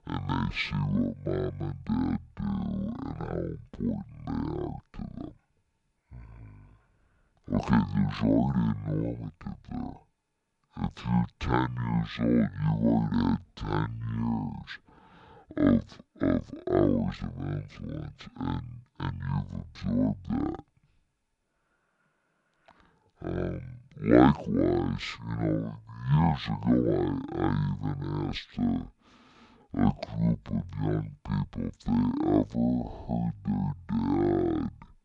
and they see what mom and dad do and how important they are to them. Mm-hmm. Okay, there's already a normative there. If you're 10 years old, you've already had 10 years of, of hours of influence and, and you've absorbed that um likewise you know years ago i, I even asked a, a group of young people if they ever heard their dad